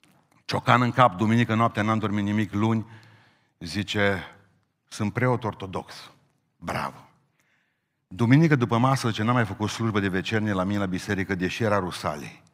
ciocan în cap, duminică, noapte, n-am dormit nimic, luni, zice, sunt preot ortodox. Bravo! Duminică după masă, ce n-am mai făcut slujbă de vecernie la mine la biserică, deși era Rusalii.